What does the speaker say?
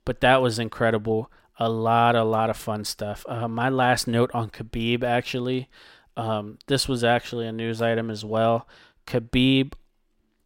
but that was incredible a lot a lot of fun stuff uh, my last note on khabib actually um, this was actually a news item as well khabib